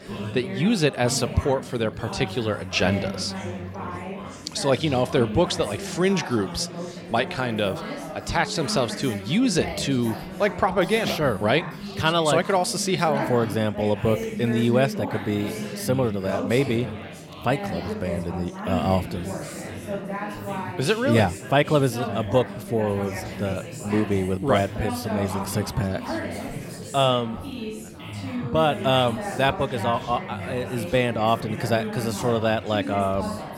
that use it as support for their particular agendas so like you know if there are books that like fringe groups might kind of attach themselves to and use it to like propaganda sure right kind of so, like so i could also see how for you know, example a book in the us that could be similar to that maybe fight club is banned in the uh, often is it really yeah Fight club is a book before it was the movie with Brad right. Pitt's Amazing six pack. Um, but um, that book is all, uh, is banned often because it's sort of that like um,